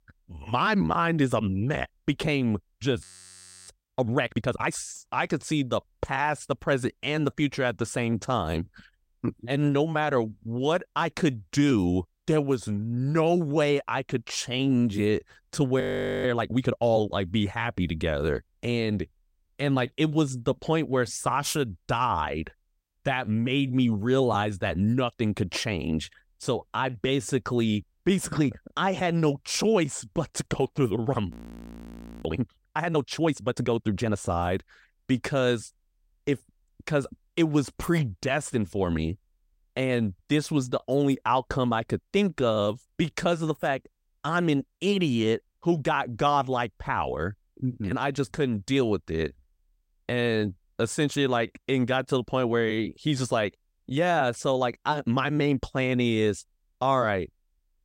my mind is a mess. Became just a wreck because I I could see the past, the present, and the future at the same time, and no matter what I could do." there was no way i could change it to where like we could all like be happy together and and like it was the point where sasha died that made me realize that nothing could change so i basically basically i had no choice but to go through the rumbling i had no choice but to go through genocide because if cuz it was predestined for me and this was the only outcome I could think of because of the fact I'm an idiot who got godlike power mm-hmm. and I just couldn't deal with it. And essentially, like, it got to the point where he's just like, yeah. So, like, I, my main plan is all right,